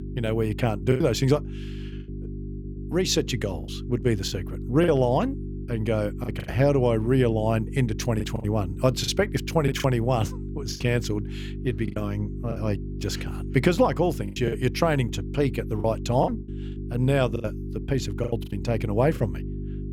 you know, where you can't do those things. Like, reset your goals would be the secret. Realign and go, okay, how do I realign into 2021? I'd suspect if 2021 was cancelled, you'd be going, I, I just can't. Because, like all things, you're, you're training to peak at the right time. And now the, the piece of gold's been taken away from me.